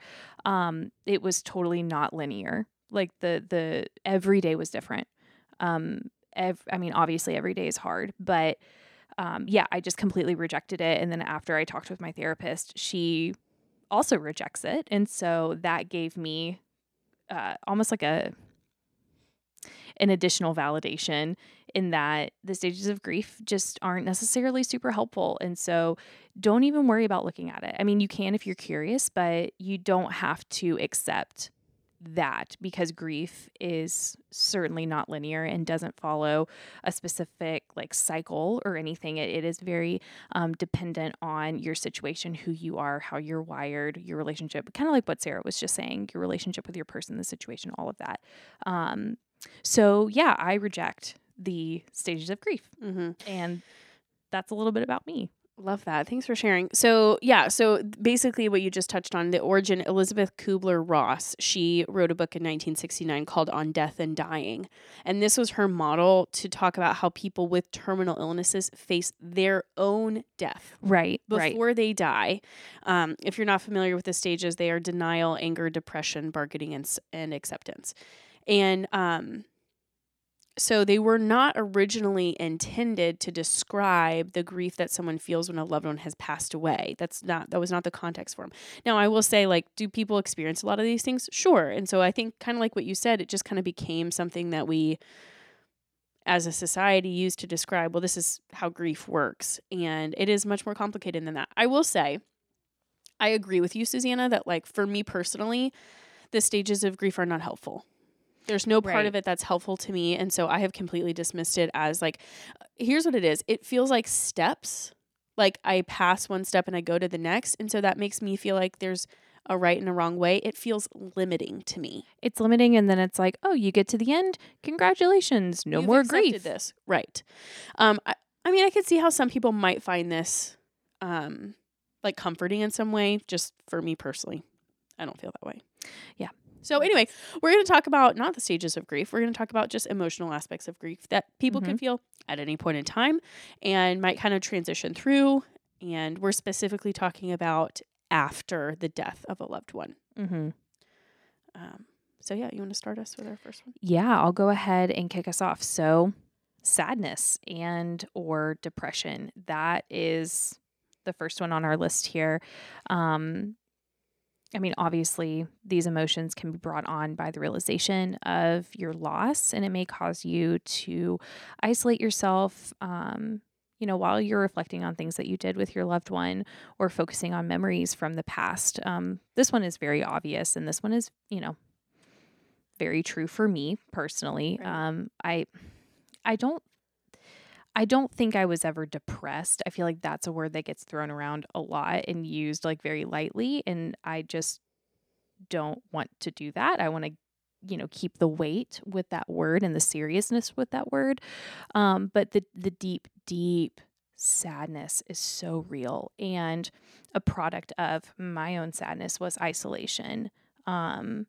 um, it was totally not linear. Like the the every day was different. Um, every, I mean, obviously every day is hard, but um, yeah, I just completely rejected it. and then after I talked with my therapist, she also rejects it. And so that gave me uh, almost like a an additional validation in that the stages of grief just aren't necessarily super helpful. And so don't even worry about looking at it. I mean, you can if you're curious, but you don't have to accept, that because grief is certainly not linear and doesn't follow a specific like cycle or anything it, it is very um, dependent on your situation, who you are, how you're wired, your relationship kind of like what Sarah was just saying your relationship with your person the situation, all of that um So yeah I reject the stages of grief mm-hmm. and that's a little bit about me Love that. Thanks for sharing. So, yeah. So, basically, what you just touched on, the origin, Elizabeth Kubler Ross, she wrote a book in 1969 called On Death and Dying. And this was her model to talk about how people with terminal illnesses face their own death. Right. Before right. they die. Um, if you're not familiar with the stages, they are denial, anger, depression, bargaining, and, and acceptance. And, um, so they were not originally intended to describe the grief that someone feels when a loved one has passed away That's not, that was not the context for them now i will say like do people experience a lot of these things sure and so i think kind of like what you said it just kind of became something that we as a society used to describe well this is how grief works and it is much more complicated than that i will say i agree with you susanna that like for me personally the stages of grief are not helpful there's no part right. of it that's helpful to me and so i have completely dismissed it as like here's what it is it feels like steps like i pass one step and i go to the next and so that makes me feel like there's a right and a wrong way it feels limiting to me it's limiting and then it's like oh you get to the end congratulations no You've more grief this. right um I, I mean i could see how some people might find this um like comforting in some way just for me personally i don't feel that way yeah so anyway we're going to talk about not the stages of grief we're going to talk about just emotional aspects of grief that people mm-hmm. can feel at any point in time and might kind of transition through and we're specifically talking about after the death of a loved one mm-hmm. um, so yeah you want to start us with our first one yeah i'll go ahead and kick us off so sadness and or depression that is the first one on our list here um, i mean obviously these emotions can be brought on by the realization of your loss and it may cause you to isolate yourself um, you know while you're reflecting on things that you did with your loved one or focusing on memories from the past um, this one is very obvious and this one is you know very true for me personally right. um, i i don't I don't think I was ever depressed. I feel like that's a word that gets thrown around a lot and used like very lightly and I just don't want to do that. I want to you know keep the weight with that word and the seriousness with that word. Um but the the deep deep sadness is so real and a product of my own sadness was isolation. Um